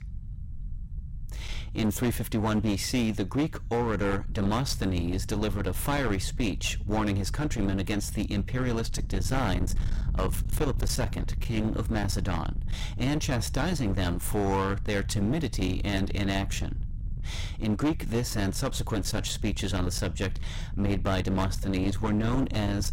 In 351 BC, the Greek orator Demosthenes delivered a fiery speech warning his countrymen against the imperialistic designs of Philip II, king of Macedon, and chastising them for their timidity and inaction. In Greek, this and subsequent such speeches on the subject made by Demosthenes were known as